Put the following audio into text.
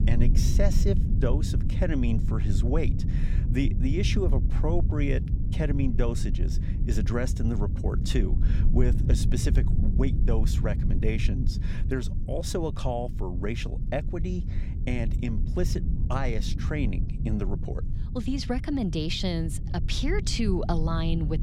an excessive dose of ketamine for his weight. The, the issue of appropriate ketamine dosages is addressed in the report, too, with a specific weight dose recommendations. There's also a call for racial equity and implicit bias training in the report. Well, these recommendations appear to align